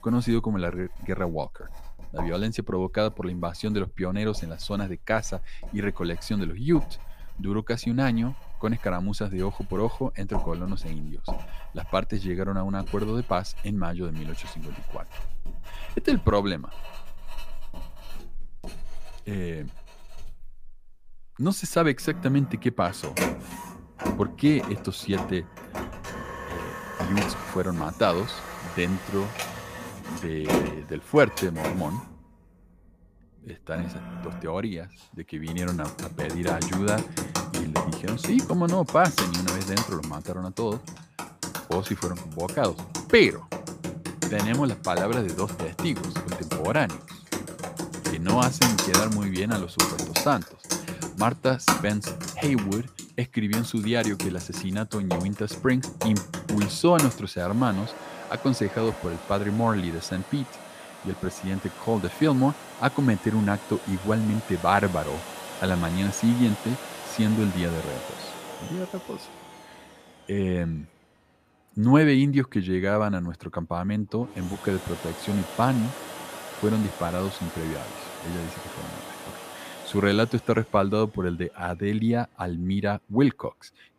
conocido como la Re- Guerra Walker. La violencia provocada por la invasión de los pioneros en las zonas de caza y recolección de los yutes duró casi un año con escaramuzas de ojo por ojo entre colonos e indios. Las partes llegaron a un acuerdo de paz en mayo de 1854. Este es el problema. Eh, no se sabe exactamente qué pasó. ¿Por qué estos siete eh, yutes fueron matados dentro de... De, del fuerte mormón están esas dos teorías de que vinieron a, a pedir ayuda y les dijeron sí como no pasen y una vez dentro los mataron a todos o si fueron convocados pero tenemos las palabras de dos testigos contemporáneos que no hacen quedar muy bien a los supuestos santos Martha Spence Haywood escribió en su diario que el asesinato en Uinta Springs imp- pulsó a nuestros hermanos, aconsejados por el padre Morley de St. Pete y el presidente Cole de Fillmore, a cometer un acto igualmente bárbaro a la mañana siguiente, siendo el día de reposo. El día de reposo. Eh, nueve indios que llegaban a nuestro campamento en busca de protección y pan. Fueron disparados sin previo aviso. Ella dice que fueron nueve. Okay. Su relato está respaldado por el de Adelia Almira Wilcox,